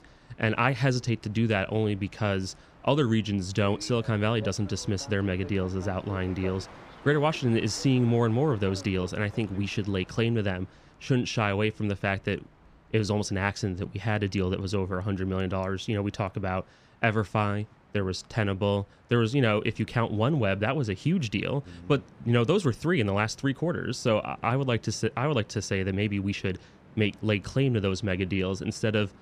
and I hesitate to do that only because other regions don't. Silicon Valley doesn't dismiss their mega deals as outlying deals. Greater Washington is seeing more and more of those deals, and I think we should lay claim to them. Shouldn't shy away from the fact that. It was almost an accident that we had a deal that was over hundred million dollars. You know, we talk about Everfi, there was tenable, there was, you know, if you count one web, that was a huge deal. Mm-hmm. But, you know, those were three in the last three quarters. So I would like to say, I would like to say that maybe we should make lay claim to those mega deals instead of